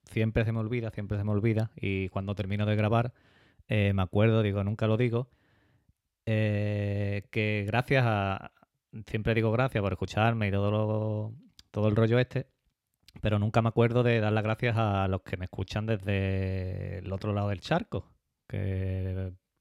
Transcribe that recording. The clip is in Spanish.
siempre se me olvida, siempre se me olvida, y cuando termino de grabar, eh, me acuerdo, digo, nunca lo digo, eh, que gracias a. siempre digo gracias por escucharme y todo lo, todo el rollo este. Pero nunca me acuerdo de dar las gracias a los que me escuchan desde el otro lado del charco, que,